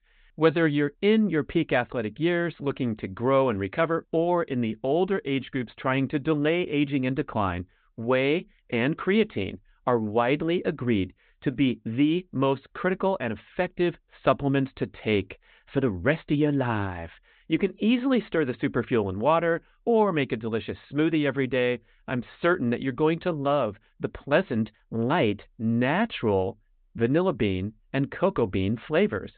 Whether you're in your peak athletic years looking to grow and recover, or in the older age groups trying to delay aging and decline, whey and creatine. Are widely agreed to be the most critical and effective supplements to take for the rest of your life. You can easily stir the superfuel in water or make a delicious smoothie every day. I'm certain that you're going to love the pleasant, light, natural vanilla bean and cocoa bean flavors.